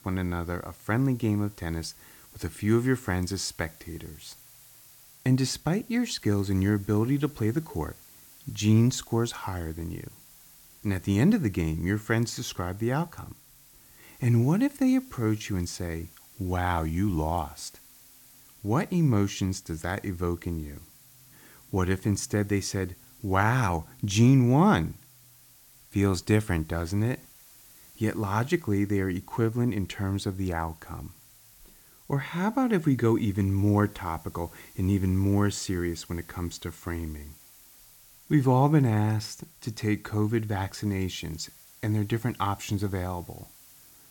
one another a friendly game of tennis. With a few of your friends as spectators. And despite your skills and your ability to play the court, Gene scores higher than you. And at the end of the game, your friends describe the outcome. And what if they approach you and say, Wow, you lost? What emotions does that evoke in you? What if instead they said, Wow, Gene won? Feels different, doesn't it? Yet logically, they are equivalent in terms of the outcome. Or, how about if we go even more topical and even more serious when it comes to framing? We've all been asked to take COVID vaccinations, and there are different options available.